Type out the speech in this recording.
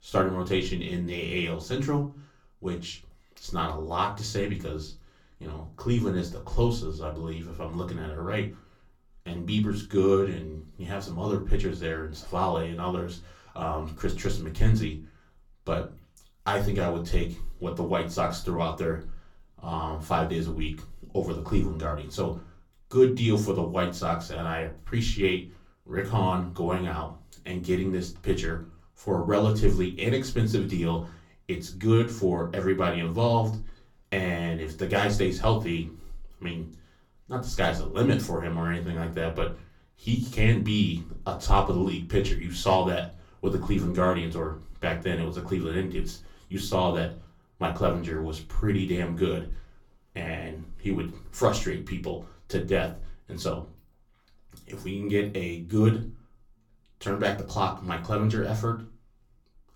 starting rotation in the AL Central. Which it's not a lot to say because you know Cleveland is the closest I believe if I'm looking at it right, and Bieber's good and you have some other pitchers there and Savale and others, um, Chris Tristan McKenzie, but I think I would take what the White Sox threw out there um, five days a week over the Cleveland Guardian. So good deal for the White Sox and I appreciate Rick Hahn going out and getting this pitcher for a relatively inexpensive deal. It's good for everybody involved. And if the guy stays healthy, I mean, not the guy's the limit for him or anything like that, but he can be a top of the league pitcher. You saw that with the Cleveland Guardians, or back then it was the Cleveland Indians. You saw that Mike Clevenger was pretty damn good, and he would frustrate people to death. And so, if we can get a good turn back the clock Mike Clevenger effort,